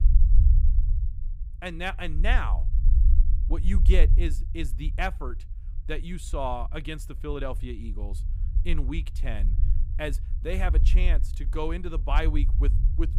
And, that, and now, what you get is, is the effort that you saw against the Philadelphia Eagles in week 10 as they have a chance to go into the bye week with, with